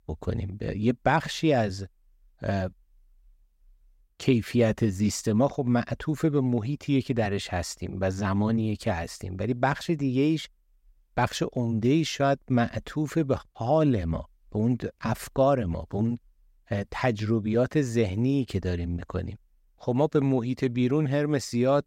بکنیم یه بخشی از کیفیت زیست ما خب معطوف به محیطیه که درش هستیم و زمانیه که هستیم ولی بخش دیگه ایش بخش عمده ای شاید معطوف به حال ما به اون افکار ما به اون تجربیات ذهنی که داریم میکنیم خب ما به محیط بیرون حرم زیاد